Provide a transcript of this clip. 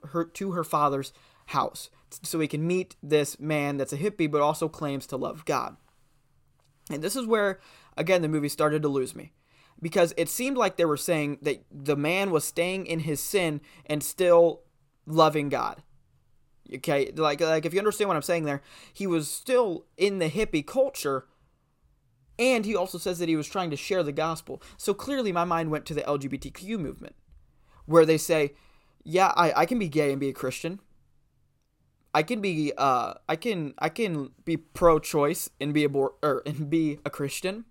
to her father's house, so he can meet this man that's a hippie, but also claims to love God. And this is where, again, the movie started to lose me, because it seemed like they were saying that the man was staying in his sin and still loving God. Okay, like like if you understand what I'm saying there, he was still in the hippie culture and he also says that he was trying to share the gospel. So clearly my mind went to the LGBTQ movement where they say, "Yeah, I, I can be gay and be a Christian. I can be uh, I can I can be pro-choice and be or abor- er, and be a Christian."